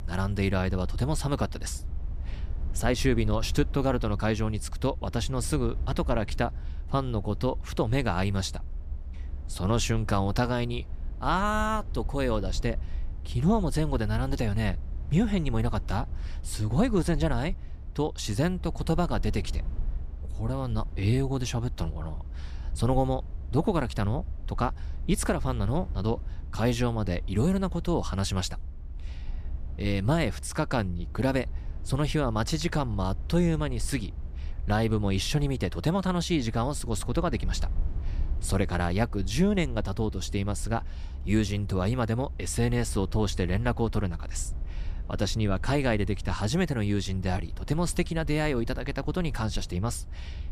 並んでいる間はとても寒かったです。最終日のシュトゥットガルトの会場に着くと、私のすぐ後から来たファンの子とふと目が合いました。その瞬間、お互いに、あーっと声を出して、昨日も前後で並んでたよね。ミューヘンにもいなかったすごい偶然じゃないと自然と言葉が出てきて、これはな、英語で喋ったのかなその後も、どこから来たのとか、いつからファンなのなど、会場までいろいろなことを話しました。えー、前2日間に比べ、その日は待ち時間もあっという間に過ぎ、ライブも一緒に見てとても楽しい時間を過ごすことができました。それから約10年が経とうとしていますが、友人とは今でも SNS を通して連絡を取る中です。私には海外でできた初めての友人であり、とても素敵な出会いをいただけたことに感謝しています